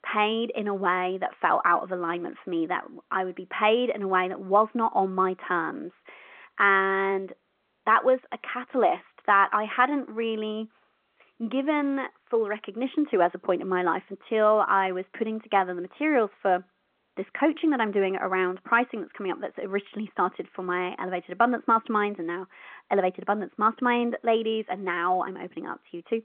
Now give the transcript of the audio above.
paid in a way that felt out of alignment for me, that I would be paid in a way that was not on my terms. And that was a catalyst that I hadn't really given full recognition to as a point in my life until I was putting together the materials for. This coaching that i'm doing around pricing that's coming up that's originally started for my elevated abundance masterminds and now elevated abundance mastermind ladies and now i'm opening up to you too